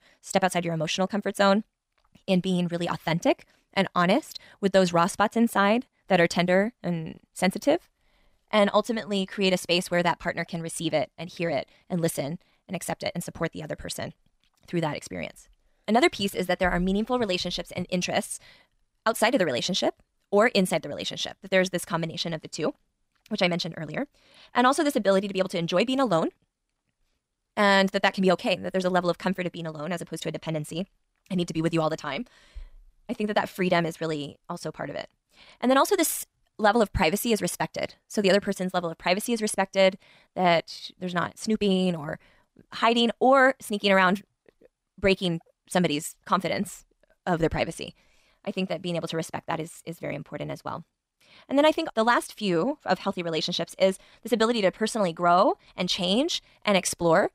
step outside your emotional comfort zone in being really authentic and honest with those raw spots inside that are tender and sensitive and ultimately create a space where that partner can receive it and hear it and listen and accept it and support the other person through that experience. Another piece is that there are meaningful relationships and interests outside of the relationship or inside the relationship, that there's this combination of the two, which I mentioned earlier. And also this ability to be able to enjoy being alone and that that can be okay, that there's a level of comfort of being alone as opposed to a dependency, I need to be with you all the time. I think that that freedom is really also part of it. And then also this level of privacy is respected. So the other person's level of privacy is respected that there's not snooping or hiding or sneaking around breaking somebody's confidence of their privacy. I think that being able to respect that is is very important as well. And then I think the last few of healthy relationships is this ability to personally grow and change and explore,